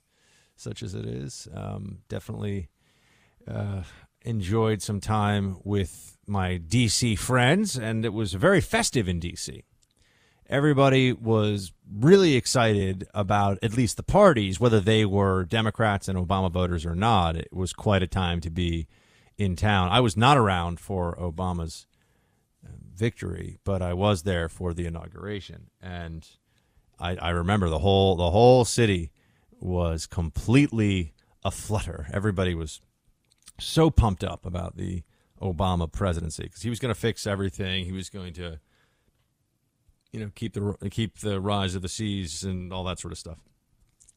such as it is um, definitely uh, enjoyed some time with my dc friends and it was very festive in dc everybody was really excited about at least the parties whether they were democrats and obama voters or not it was quite a time to be in town i was not around for obama's victory but i was there for the inauguration and i, I remember the whole the whole city was completely a flutter. Everybody was so pumped up about the Obama presidency because he was going to fix everything. He was going to, you know, keep the, keep the rise of the seas and all that sort of stuff.